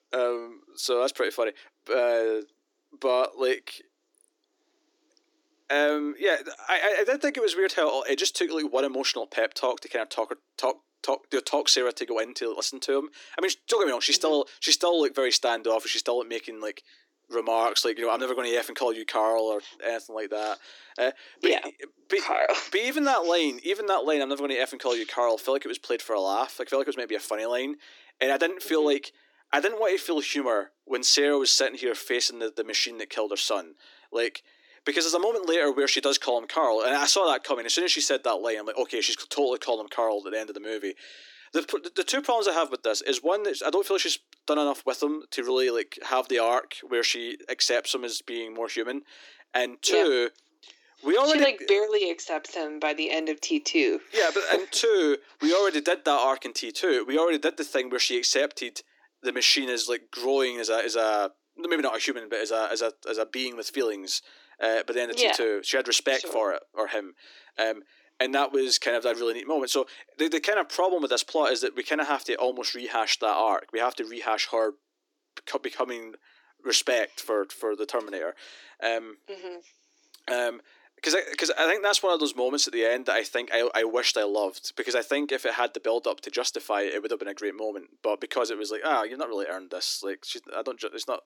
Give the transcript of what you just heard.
so that's pretty funny uh but like um yeah i i did think it was weird how it just took like one emotional pep talk to kind of talk or talk talk to talk sarah to go into listen to him i mean don't get me wrong she's mm-hmm. still she's still like very standoffish she's still like, making like remarks like you know i'm never gonna f and call you carl or anything like that uh but, yeah. but, carl. but even that line even that line i'm never gonna f and call you carl i feel like it was played for a laugh like, i feel like it was maybe a funny line and i didn't feel mm-hmm. like i didn't want to feel humor when sarah was sitting here facing the, the machine that killed her son like because there's a moment later where she does call him Carl, and I saw that coming. As soon as she said that line, I'm like, okay, she's totally calling him Carl at the end of the movie. The, the the two problems I have with this is one that I don't feel she's done enough with him to really like have the arc where she accepts him as being more human, and two, yeah. we already she, like barely accepts him by the end of T two. Yeah, but and two, we already did that arc in T two. We already did the thing where she accepted the machine as like growing as a as a maybe not a human, but as a as a as a being with feelings. Uh, but then the yeah. 2, she had respect sure. for it or him, um and that was kind of a really neat moment. So the, the kind of problem with this plot is that we kind of have to almost rehash that arc. We have to rehash her becoming respect for for the Terminator, um, because mm-hmm. um, because I, I think that's one of those moments at the end that I think I I wished I loved because I think if it had the build up to justify it it would have been a great moment. But because it was like ah oh, you have not really earned this like she's, I don't it's not